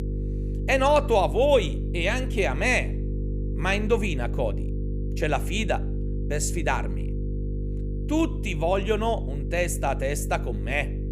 È noto a voi e anche a me, ma indovina Cody, c'è la fida per sfidarmi. Tutti vogliono un testa a testa con me.